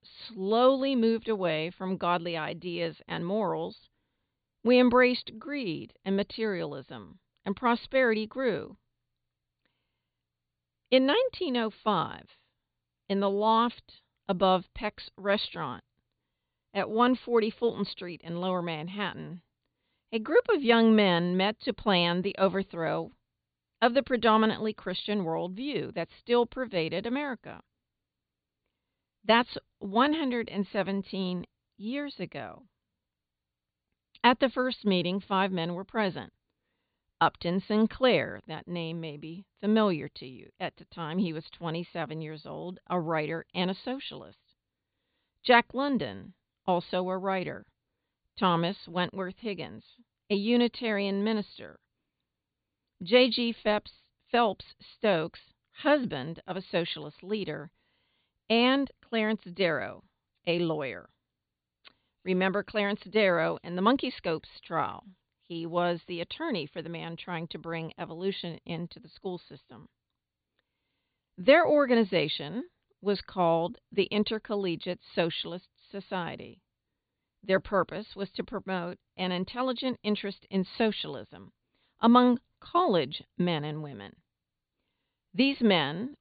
slowly moved away from godly ideas and morals, we embraced greed and materialism, and prosperity grew. In 1905, in the loft above Peck's restaurant, At 140 Fulton Street in Lower Manhattan, a group of young men met to plan the overthrow of the predominantly Christian worldview that still pervaded America. That's 117 years ago. At the first meeting, five men were present Upton Sinclair, that name may be familiar to you. At the time, he was 27 years old, a writer and a socialist. Jack London, also a writer, Thomas Wentworth Higgins, a Unitarian minister, J.G. Phelps Stokes, husband of a socialist leader, and Clarence Darrow, a lawyer. Remember Clarence Darrow in the Monkey Scopes trial? He was the attorney for the man trying to bring evolution into the school system. Their organization, was called the Intercollegiate Socialist Society. Their purpose was to promote an intelligent interest in socialism among college men and women. These men